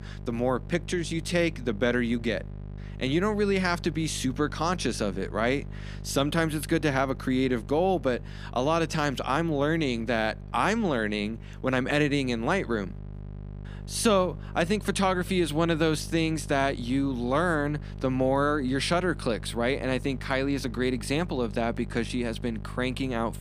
the more pictures you take the better you get and you don't really have to be super conscious of it right sometimes it's good to have a creative goal but a lot of times i'm learning that i'm learning when i'm editing in lightroom so, I think photography is one of those things that you learn the more your shutter clicks, right? And I think Kylie is a great example of that because she has been cranking out